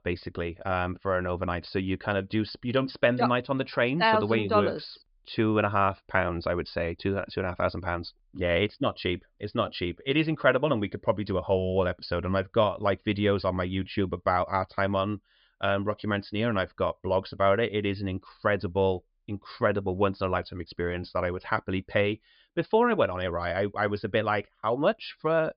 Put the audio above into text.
basically, um, for an overnight. So you kind of do you don't spend the night on the train. So the way it works, two and a half pounds, I would say two, two and a half thousand pounds. Yeah, it's not cheap. It's not cheap. It is incredible, and we could probably do a whole episode. And I've got like videos on my YouTube about our time on um, Rocky Mountain and I've got blogs about it. It is an incredible, incredible once in a lifetime experience that I would happily pay. Before I went on it, right, I, I was a bit like, how much for